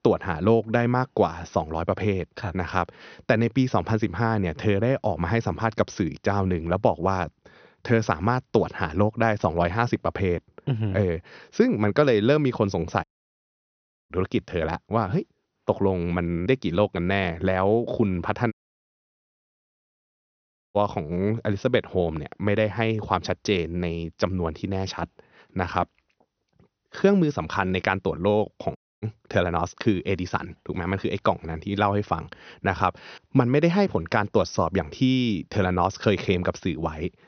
ตรวจหาโรคได้มากกว่า200ประเภทนะครับแต่ในปี2015เนี่ยเธอได้ออกมาให้สัมภาษณ์กับสื่ออีกเจ้าหนึ่งแล้วบอกว่าเธอสามารถตรวจหาโรคได้250ประเภท mm-hmm. เออซึ่งมันก็เลยเริ่มมีคนสงสังธุรกิจเธอละว,ว่าเฮ้ยตกลงมันได้กี่โรคก,กันแน่แล้วคุณพัฒัวของอลิซาเบธโฮมเนี่ยไม่ได้ให้ความชัดเจนในจํานวนที่แน่ชัดนะครับเครื tools- ่องมือสาคัญในการตรวจโรคขอเทเลนอสคือเอดิสันถูกไหมมันคือไอ้กล่องนั้นที่เล่าให้ฟังนะครับมันไม่ได้ให้ผลการตรวจสอบอย่างที่เทเลนอสเคยเคลมกับสื่อไว